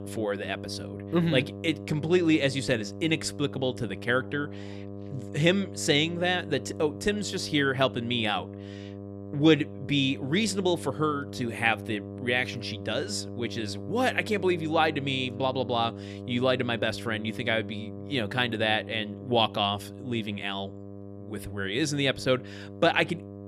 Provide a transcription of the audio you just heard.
for the episode. Mm-hmm. Like it completely, as you said, is inexplicable to the character. Th- him saying that, that t- oh, Tim's just here helping me out would be reasonable for her to have the reaction she does, which is what I can't believe you lied to me blah blah blah you lied to my best friend you think I would be you know kind to that and walk off leaving al with where he is in the episode. but I can